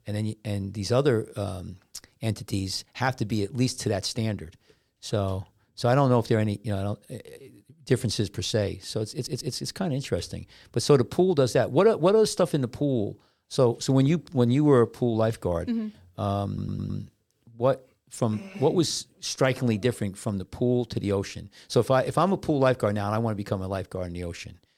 and then you, and these other um, entities have to be at least to that standard. So, so I don't know if there are any you know I don't, uh, differences per se. So it's it's, it's kind of interesting. But so the pool does that. What are, what other stuff in the pool? So so when you when you were a pool lifeguard, mm-hmm. um, what? From what was strikingly different from the pool to the ocean, so if I, if i 'm a pool lifeguard now and I want to become a lifeguard in the ocean,